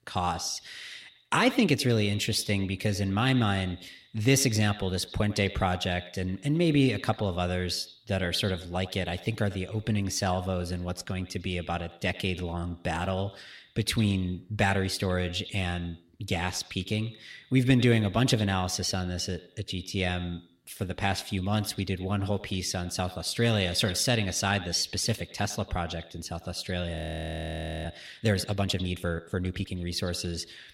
costs i think it's really interesting because in my mind this example this puente project and and maybe a couple of others that are sort of like it i think are the opening salvos in what's going to be about a decade long battle between battery storage and gas peaking. We've been doing a bunch of analysis on this at, at GTM for the past few months. We did one whole piece on South Australia, sort of setting aside this specific Tesla project in South Australia. There's a bunch of need for for new peaking resources